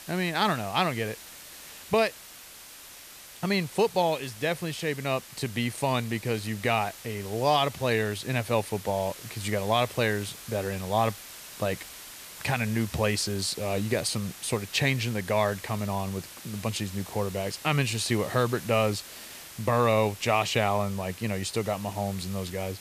I mean, I don't know. I don't get it. But I mean, football is definitely shaping up to be fun because you've got a lot of players NFL football, because you got a lot of players that are in a lot of like Kind of new places. Uh, You got some sort of change in the guard coming on with a bunch of these new quarterbacks. I'm interested to see what Herbert does, Burrow, Josh Allen, like, you know, you still got Mahomes and those guys.